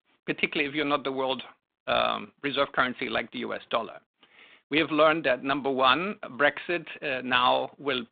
particularly if you're not the world um, reserve currency like the us dollar we have learned that number 1 Brexit uh, now will